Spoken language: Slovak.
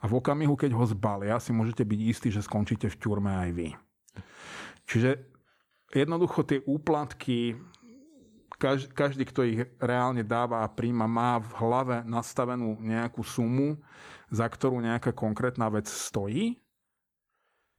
a v okamihu, keď ho zbalia, si môžete byť istý, že skončíte v ťurme aj vy. Čiže jednoducho tie úplatky každý, kto ich reálne dáva a príjma, má v hlave nastavenú nejakú sumu, za ktorú nejaká konkrétna vec stojí.